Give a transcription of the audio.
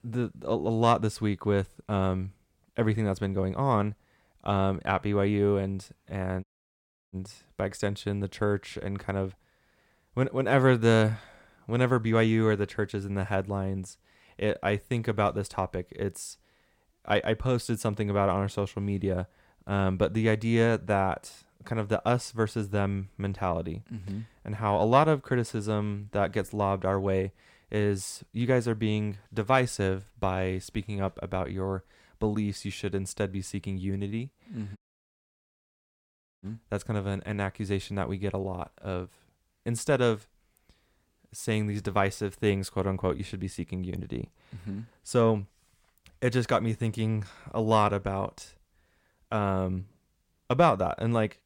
the a lot this week with um everything that's been going on um at byu and and by extension the church and kind of whenever the whenever byu or the church is in the headlines it i think about this topic it's i i posted something about it on our social media um but the idea that Kind of the us versus them mentality, mm-hmm. and how a lot of criticism that gets lobbed our way is you guys are being divisive by speaking up about your beliefs. You should instead be seeking unity. Mm-hmm. That's kind of an, an accusation that we get a lot of instead of saying these divisive things, quote unquote, you should be seeking unity. Mm-hmm. So it just got me thinking a lot about, um, About that, and like,